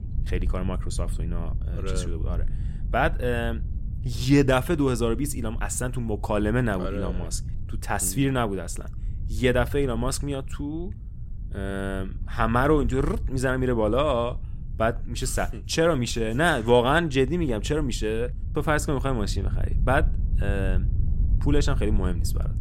خیلی کار ماکروسافت و اینا آره. شده بود آره. بعد یه دفعه 2020 ایلام اصلا تو مکالمه نبود آره. ایلام ماسک تو تصویر نبود اصلا یه دفعه ایلام ماسک میاد تو همه رو اینجور میزنه میره بالا بعد میشه سه چرا میشه نه واقعا جدی میگم چرا میشه تو فرض کن میخوای ماشین بخری بعد پولش هم خیلی مهم نیست برات